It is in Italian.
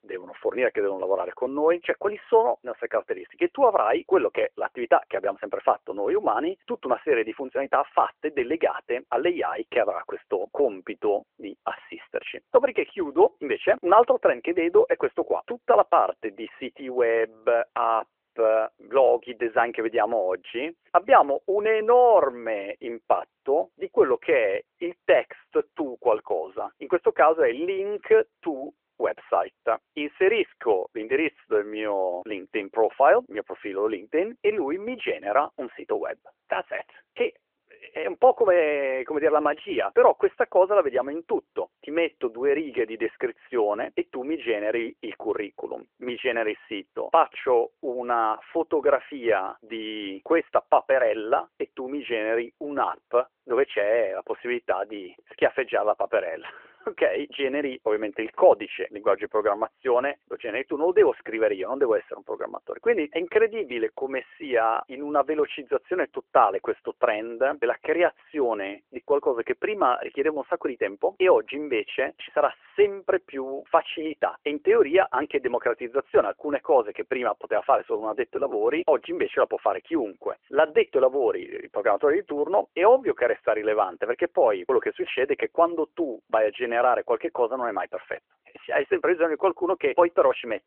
devono fornire, che devono lavorare con noi, cioè quali sono le nostre caratteristiche. Tu avrai quello che è l'attività che abbiamo sempre fatto noi umani, tutta una serie di funzionalità fatte, delegate all'AI che avrà questo compito di assisterci. Dopodiché chiudo invece un altro trend che vedo è questo qua, tutta la parte di siti web app blog, i design che vediamo oggi abbiamo un enorme impatto di quello che è il text to qualcosa in questo caso è link to website inserisco l'indirizzo del mio linkedin profile mio profilo linkedin e lui mi genera un sito web that's it che è un po' come, come dire la magia, però questa cosa la vediamo in tutto. Ti metto due righe di descrizione e tu mi generi il curriculum, mi generi il sito, faccio una fotografia di questa paperella e tu mi generi un'app. Dove c'è la possibilità di schiaffeggiare la paperella, ok? Generi ovviamente il codice, linguaggio di programmazione, lo generi tu, non lo devo scrivere io, non devo essere un programmatore. Quindi è incredibile come sia in una velocizzazione totale questo trend della creazione di qualcosa che prima richiedeva un sacco di tempo e oggi invece ci sarà sempre più facilità e in teoria anche democratizzazione. Alcune cose che prima poteva fare solo un addetto ai lavori, oggi invece la può fare chiunque. L'addetto ai lavori, il programmatore di turno, è ovvio che è sta rilevante, perché poi quello che succede è che quando tu vai a generare qualche cosa non è mai perfetto. Hai sempre bisogno di qualcuno che poi però ci